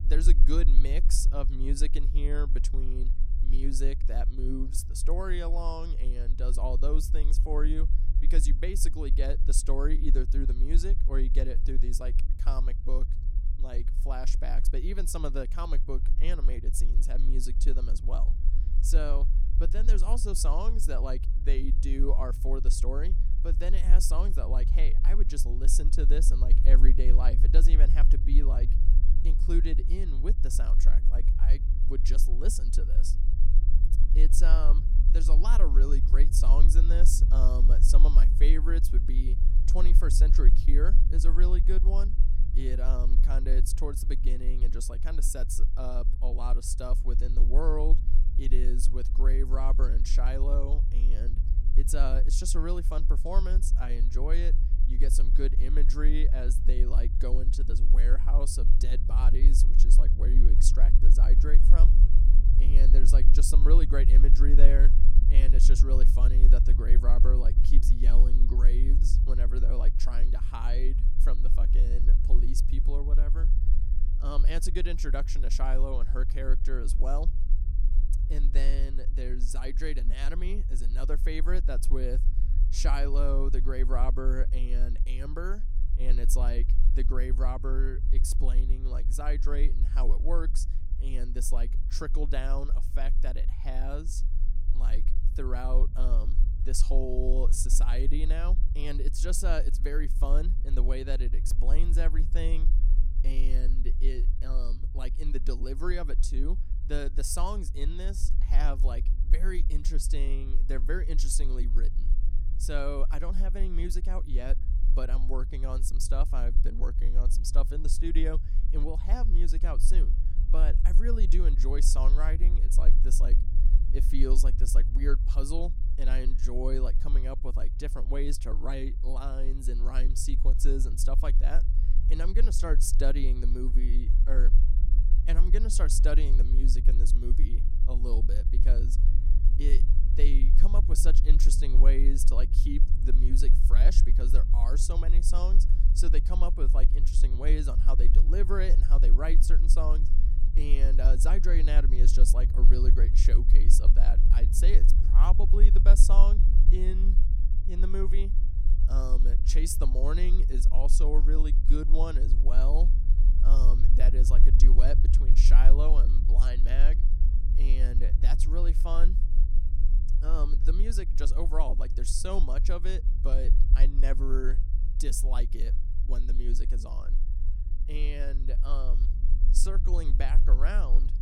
there's a good mix of music in here between music that moves the story along and does all those things for you because you basically get the story either through the music or you get it through these like comic book like flashbacks but even some of the comic book animated scenes have music to them as well so, but then there's also songs that like they do are for the story, but then it has songs that like, hey, I would just listen to this in like everyday life. It doesn't even have to be like included in with the soundtrack. Like I would just listen to this. It's um there's a lot of really great songs in this. Um some of my favorites would be 21st Century Cure is a really good one. It um kinda it's towards the beginning and just like kinda sets up a lot of stuff within the world it is with Grave Robber and Shiloh and it's, uh, it's just a really fun performance I enjoy it you get some good imagery as they like go into this warehouse of dead bodies which is like where you extract the Zydrate from and there's like just some really great imagery there and it's just really funny that the Grave Robber like keeps yelling graves whenever they're like trying to hide from the fucking police people or whatever um, and it's a good introduction to Shiloh and her character as well and then there's zydrate anatomy is another favorite that's with shiloh the grave robber and amber and it's like the grave robber explaining like zydrate and how it works and this like trickle down effect that it has like throughout um this whole society now and it's just uh, it's very fun in the way that it explains everything and it um like in the delivery of it too the the songs in this have like very interesting they're very interestingly written so i don't have any music out yet but i'm working on some stuff i've been working on some stuff in the studio and we'll have music out soon but i really do enjoy songwriting it's like this like it feels like this like weird puzzle and i enjoy like coming up with like different ways to write lines and rhyme sequences and stuff like that and i'm going to start studying the movie or and i'm going to start studying the music in this movie a little bit because it they come up with such interesting ways to like keep the music fresh because there are so many songs so they come up with like interesting ways on how they deliver it and how they write certain songs and uh zydre anatomy is just like a really great showcase of that i'd say it's probably the best song in in the movie um Chase the Morning is also a really good one as well. Um that is like a duet between Shiloh and Blind Mag and that's really fun. Um the music just overall like there's so much of it but I never dislike it when the music is on. And um circling back around